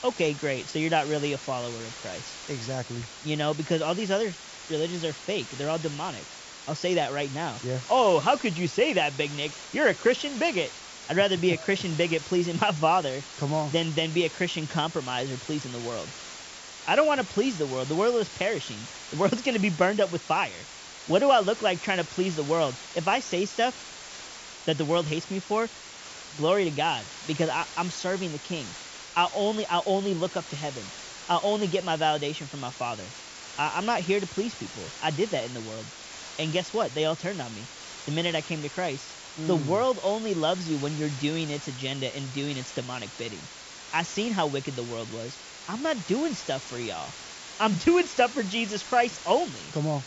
Okay, great. So you're not really a follower of Christ. Exactly. You know, because all these other religions are fake. They're all demonic. I'll say that right now. Yeah. Oh, how could you say that, Big Nick? You're a Christian bigot. I'd rather be a Christian bigot pleasing my father. Come on. Than, than be a Christian compromiser pleasing the world. I don't want to please the world. The world is perishing. The world's going to be burned up with fire. What do I look like trying to please the world? If I say stuff that the world hates me for, glory to God because I, I'm serving the King. I only, I only look up to heaven. I only get my validation from my Father. I, I'm not here to please people. I did that in the world, and guess what? They all turned on me the minute I came to Christ. Mm. The world only loves you when you're doing its agenda and doing its demonic bidding. I seen how wicked the world was. I'm not doing stuff for y'all. I'm doing stuff for Jesus Christ only. Come on,